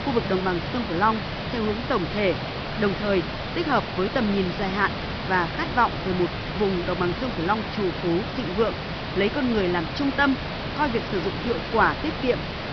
khu vực đồng bằng sông Cửu Long theo hướng tổng thể đồng thời tích hợp với tầm nhìn dài hạn và khát vọng về một vùng đồng bằng sông cửu long trù phú thịnh vượng lấy con người làm trung tâm coi việc sử dụng hiệu quả tiết kiệm